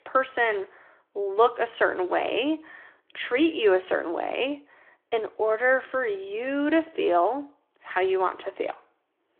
person, look a certain way, treat you a certain way, in order for you to feel how you want to feel.